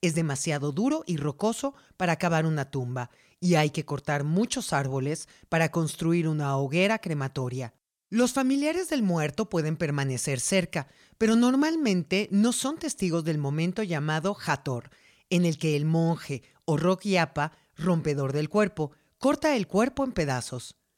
es demasiado duro y rocoso para cavar una tumba y hay que cortar muchos árboles para construir una hoguera crematoria. Los familiares del muerto pueden permanecer cerca, pero normalmente no son testigos del momento llamado Jator, en el que el monje o Rokyapa rompedor del cuerpo Corta el cuerpo en pedazos.